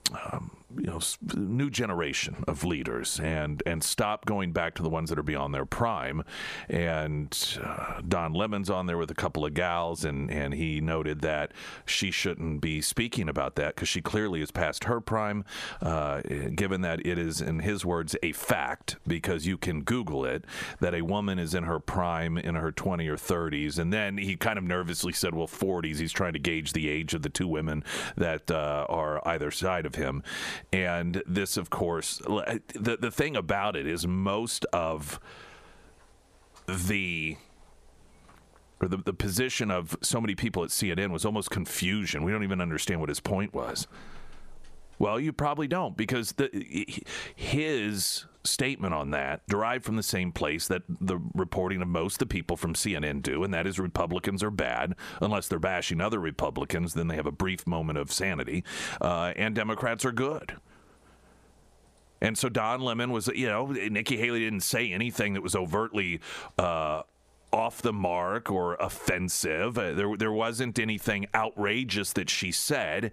um, you know new generation of leaders and and stop going back to the ones that are beyond their prime. and uh, Don Lemon's on there with a couple of gals and and he noted that, she shouldn't be speaking about that because she clearly is past her prime uh, given that it is in his words a fact because you can google it that a woman is in her prime in her 20s or 30s and then he kind of nervously said well 40s he's trying to gauge the age of the two women that uh, are either side of him and this of course the the thing about it is most of the or the, the position of so many people at CNN was almost confusion. We don't even understand what his point was. Well, you probably don't because the, his statement on that derived from the same place that the reporting of most of the people from CNN do, and that is Republicans are bad unless they're bashing other Republicans, then they have a brief moment of sanity, uh, and Democrats are good. And so Don Lemon was, you know, Nikki Haley didn't say anything that was overtly. Uh, off the mark or offensive. There, there wasn't anything outrageous that she said.